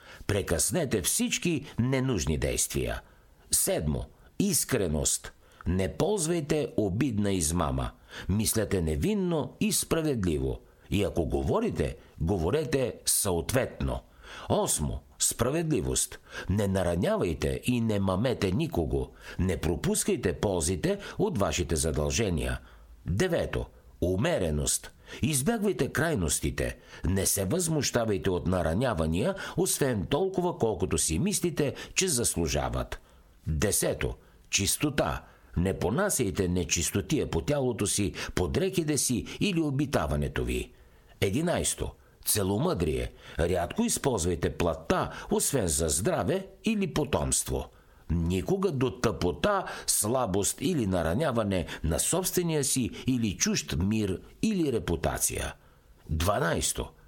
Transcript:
Прекъснете всички ненужни действия. Седмо. Искреност. Не ползвайте обидна измама. Мислете невинно и справедливо. И ако говорите, говорете съответно. Осмо. Справедливост. Не наранявайте и не мамете никого. Не пропускайте ползите от вашите задължения. Девето. Умереност. Избягвайте крайностите. Не се възмущавайте от наранявания, освен толкова колкото си мислите, че заслужават. Десето. Чистота. Не понасяйте нечистотия по тялото си, подреките си или обитаването ви. Единайсто. Целомъдрие. Рядко използвайте плата освен за здраве или потомство. Никога до тъпота, слабост или нараняване на собствения си или чужд мир или репутация.